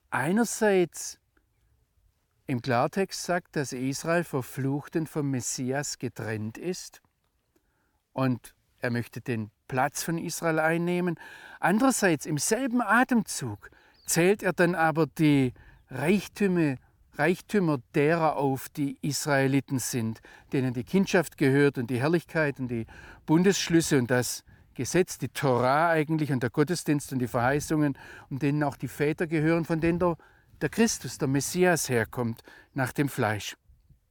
einerseits im Klartext sagt, dass Israel verflucht und vom Messias getrennt ist und er möchte den Platz von Israel einnehmen. Andererseits, im selben Atemzug, zählt er dann aber die Reichtümer, Reichtümer derer auf, die Israeliten sind, denen die Kindschaft gehört und die Herrlichkeit und die Bundesschlüsse und das Gesetz, die Torah eigentlich und der Gottesdienst und die Verheißungen, und um denen auch die Väter gehören, von denen der, der Christus, der Messias, herkommt, nach dem Fleisch.